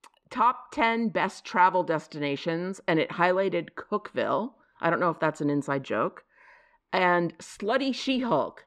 Top 10 best travel destinations, and it highlighted Cookville. I don't know if that's an inside joke. And Slutty She Hulk.